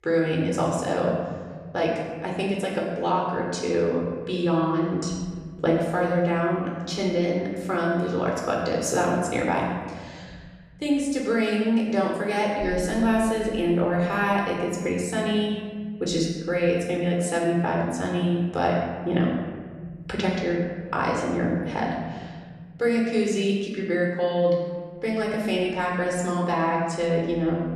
Brewing is also, like, I think it's like a block or two beyond, like, farther down Chinden from Visual Arts Collective. So that one's nearby. Things to bring: don't forget your sunglasses and or hat. It gets pretty sunny, which is great. It's going to be like 75 and sunny, but you know. Protect your eyes and your head. Bring a koozie, keep your beer cold, bring like a fanny pack or a small bag to, you know,